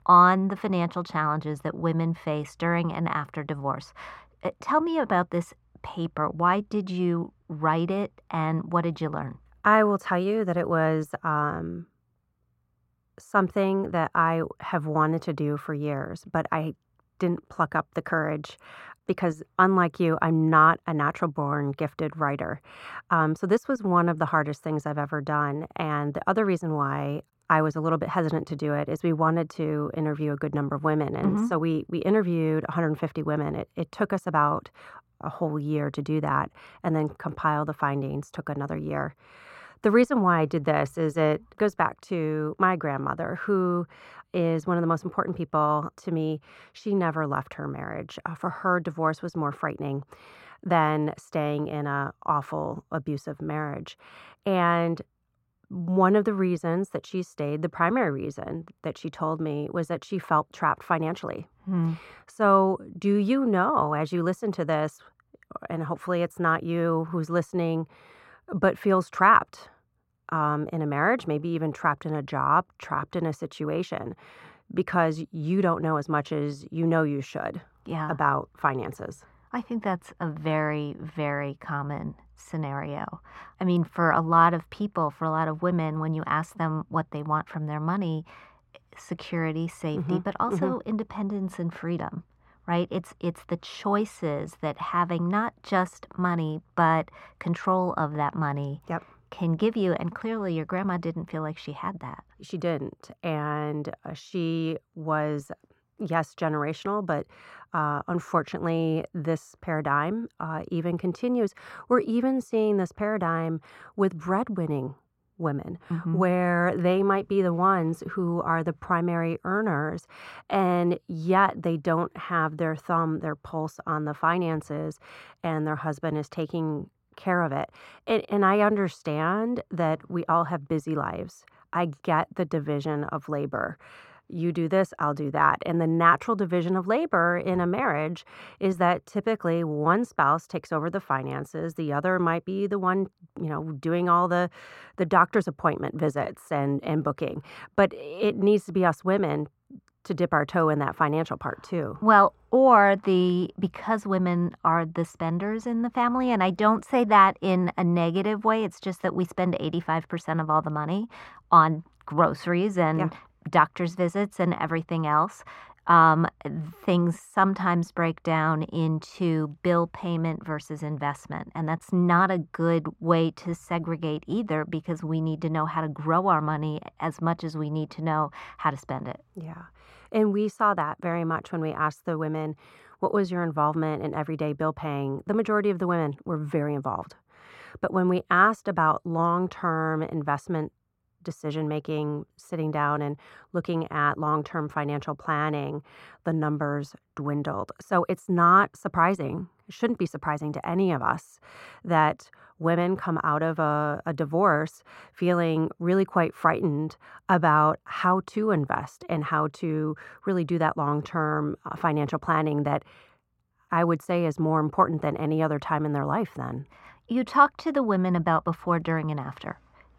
on the financial challenges that women face during and after divorce. Tell me about this paper. Why did you write it? And what did you learn? I will tell you that it was. Um Something that I have wanted to do for years, but I didn't pluck up the courage, because unlike you, I'm not a natural born gifted writer. Um, so this was one of the hardest things I've ever done. And the other reason why I was a little bit hesitant to do it is we wanted to interview a good number of women, and mm-hmm. so we we interviewed 150 women. It, it took us about. A whole year to do that and then compile the findings took another year. The reason why I did this is it goes back to my grandmother, who is one of the most important people to me. She never left her marriage. For her, divorce was more frightening than staying in an awful, abusive marriage. And one of the reasons that she stayed, the primary reason that she told me, was that she felt trapped financially. Mm-hmm. So, do you know as you listen to this, and hopefully it's not you who's listening, but feels trapped um, in a marriage, maybe even trapped in a job, trapped in a situation, because you don't know as much as you know you should yeah. about finances? I think that's a very, very common scenario. I mean, for a lot of people, for a lot of women, when you ask them what they want from their money, Security, safety, mm-hmm. but also mm-hmm. independence and freedom. Right? It's it's the choices that having not just money but control of that money yep. can give you. And clearly, your grandma didn't feel like she had that. She didn't, and uh, she was, yes, generational. But uh, unfortunately, this paradigm uh, even continues. We're even seeing this paradigm with breadwinning. Women, mm-hmm. where they might be the ones who are the primary earners, and yet they don't have their thumb, their pulse on the finances, and their husband is taking. Care of it, and, and I understand that we all have busy lives. I get the division of labor: you do this, I'll do that. And the natural division of labor in a marriage is that typically one spouse takes over the finances; the other might be the one, you know, doing all the the doctor's appointment visits and and booking. But it needs to be us women. To dip our toe in that financial part too. Well, or the because women are the spenders in the family, and I don't say that in a negative way, it's just that we spend 85% of all the money on groceries and. Yeah. Doctor's visits and everything else, um, things sometimes break down into bill payment versus investment. And that's not a good way to segregate either because we need to know how to grow our money as much as we need to know how to spend it. Yeah. And we saw that very much when we asked the women, what was your involvement in everyday bill paying? The majority of the women were very involved. But when we asked about long term investment, Decision making, sitting down and looking at long term financial planning, the numbers dwindled. So it's not surprising, it shouldn't be surprising to any of us that women come out of a, a divorce feeling really quite frightened about how to invest and how to really do that long term financial planning that I would say is more important than any other time in their life. Then you talked to the women about before, during, and after.